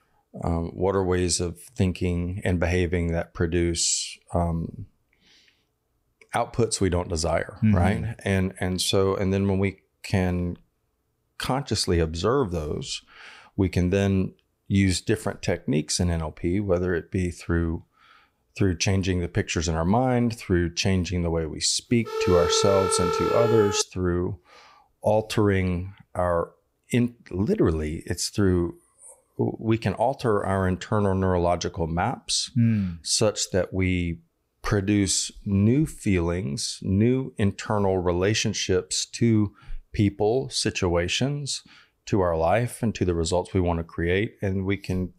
Um, what are ways of thinking and behaving that produce um, outputs we don't desire, mm-hmm. right? And and so and then when we can consciously observe those, we can then use different techniques in NLP, whether it be through through changing the pictures in our mind, through changing the way we speak to ourselves and to others, through altering our in literally, it's through. We can alter our internal neurological maps mm. such that we produce new feelings, new internal relationships to people, situations, to our life, and to the results we want to create. And we can